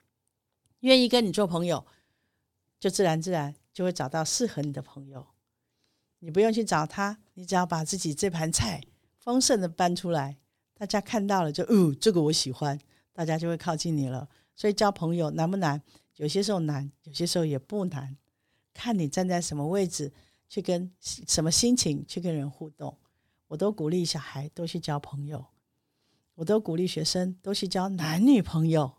，愿意跟你做朋友，就自然自然就会找到适合你的朋友。你不用去找他，你只要把自己这盘菜丰盛的搬出来，大家看到了就嗯、呃，这个我喜欢，大家就会靠近你了。所以交朋友难不难？有些时候难，有些时候也不难。看你站在什么位置，去跟什么心情去跟人互动，我都鼓励小孩多去交朋友，我都鼓励学生多去交男女朋友